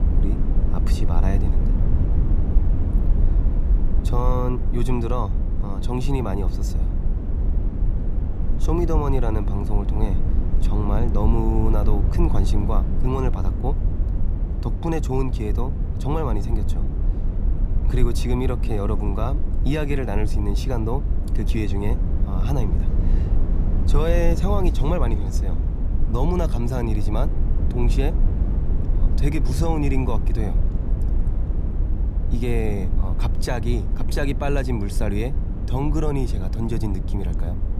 우리 아프지 말아야 되는데. 전 요즘 들어 정신이 많이 없었어요. 쇼미더머니라는 방송을 통해 정말 너무나도 큰 관심과 응원을 받았고 덕분에 좋은 기회도 정말 많이 생겼죠. 그리고 지금 이렇게 여러분과 이야기를 나눌 수 있는 시간도 그 기회 중에 하나입니다. 저의 상황이 정말 많이 변했어요. 너무나 감사한 일이지만 동시에 되게 무서운 일인 것 같기도 해요. 이게 갑자기 갑자기 빨라진 물살 위에 덩그러니 제가 던져진 느낌이랄까요?